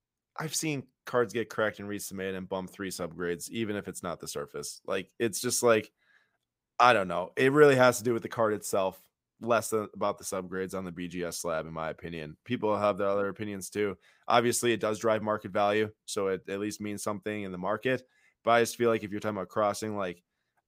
I've seen cards get cracked and resubmitted and bump three subgrades, even if it's not the surface. Like, it's just like, I don't know. It really has to do with the card itself. Less about the subgrades on the BGS slab, in my opinion. People have their other opinions too. Obviously, it does drive market value, so it at least means something in the market. But I just feel like if you're talking about crossing, like